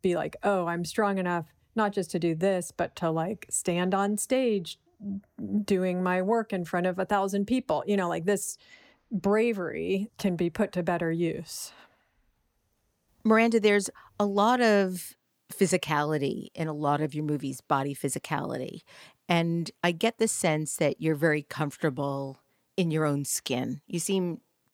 be like, oh, I'm strong enough not just to do this, but to like stand on stage. Doing my work in front of a thousand people, you know, like this bravery can be put to better use. Miranda, there's a lot of physicality in a lot of your movies, body physicality. And I get the sense that you're very comfortable in your own skin. You seem